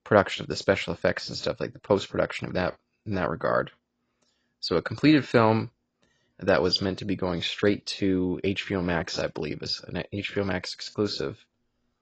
Production of the special effects and stuff like the post production of that in that regard. So, a completed film that was meant to be going straight to HBO Max, I believe, is an HBO Max exclusive.